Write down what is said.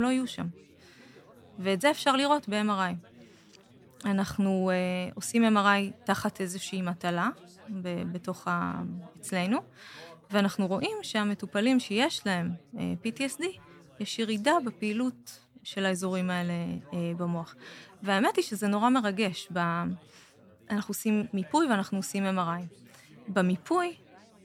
לא יהיו שם. ואת זה אפשר לראות ב-MRI. אנחנו uh, עושים MRI תחת איזושהי מטלה, ב- בתוך ה... אצלנו, ואנחנו רואים שהמטופלים שיש להם uh, PTSD, יש ירידה בפעילות של האזורים האלה uh, במוח. והאמת היא שזה נורא מרגש, ב- אנחנו עושים מיפוי ואנחנו עושים MRI. במיפוי